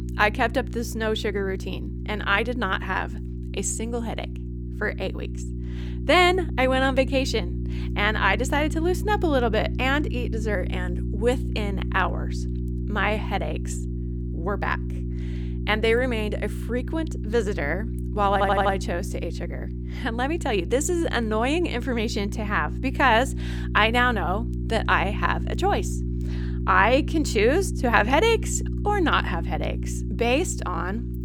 i kept up this no sugar routine and i did not have a single headache for eight weeks then I went on vacation and I decided to loosen up a little bit and eat dessert and within hours my headaches were back and they remained a frequent visitor while I chose to eat sugar and let me tell you this is annoying information to have because I now know that I have a choice I can choose to have headaches or not have headaches based on